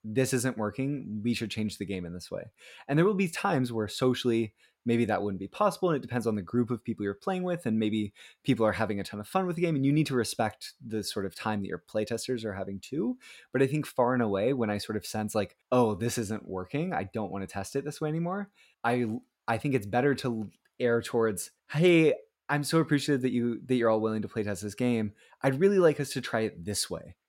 this isn't working we should change the game in this way and there will be times where socially maybe that wouldn't be possible and it depends on the group of people you're playing with and maybe people are having a ton of fun with the game and you need to respect the sort of time that your playtesters are having too but i think far and away when i sort of sense like oh this isn't working i don't want to test it this way anymore i i think it's better to err towards hey I'm so appreciative that you that you're all willing to play test this game. I'd really like us to try it this way.